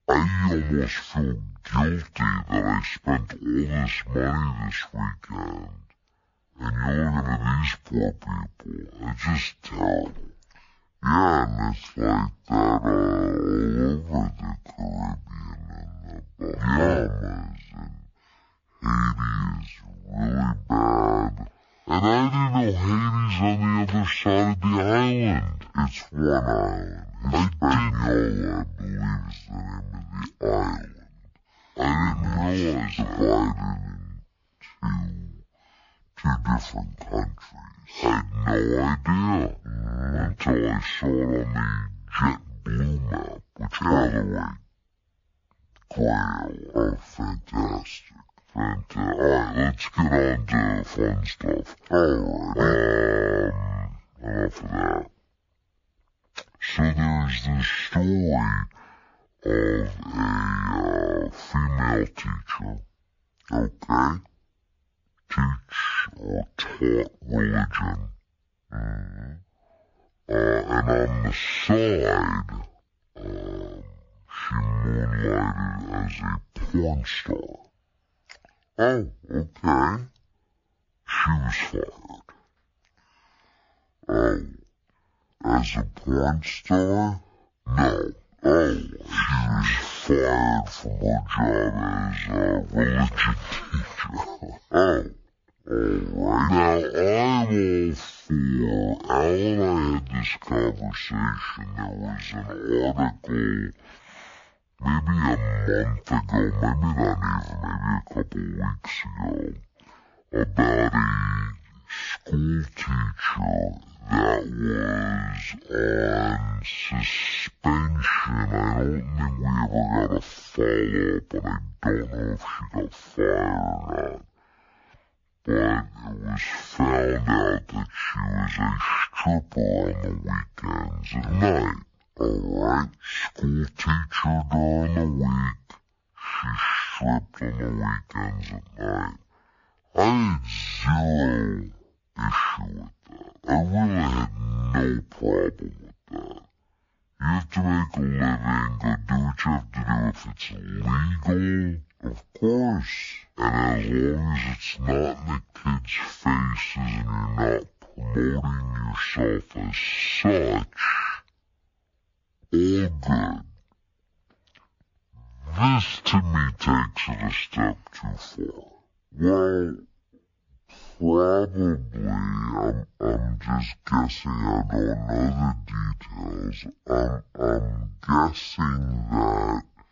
i almost feel guilty that i spent all this money this weekend and you're looking at these poor people it's just terrible yeah, and it's like that uh, all over the Caribbean and the Bahamas, yeah. and Haiti is really bad. And I didn't know Haiti's on the other side of the island. It's one island. Hispaniola, I, I believe, is the name of the island. I didn't and realize it's divided into two different countries. I had no idea mm-hmm. until I saw it on the JetBlue map, which, yeah. by the way, great airline. Oh, fantastic. Fantastic. All right, let's get on to fun stuff. all right Um Enough of that. So there's this story of a uh, female teacher. Okay. Teach or taught religion. Mm-hmm. Uh, and on the side, um, she moonlighted as a porn star. Oh, okay. She was fired. Oh, as a porn star? No. Oh, I she see. was fired from her job as a religion teacher. Oh, all right. Now I'm all for. Al and I had this conversation. There was an article, maybe a month ago, maybe not even, maybe a couple of weeks ago, about a school teacher that was on suspension. I don't think we ever got a follow up, and I don't know if she got fired or not. But it was found out that she was a stripper on the weekends at night. All right. School teacher during the week. She stripped on the weekends at night. I had zero issue with that. I really had no problem with that. You have to make a living, go do what you have to do if it's legal. Of course. And as long as it's not in the kids' faces and you're not promoting yourself as such, all good. This to me takes it a step too far. Well, probably. I'm, I'm just guessing. I don't know the details. I'm, I'm guessing that.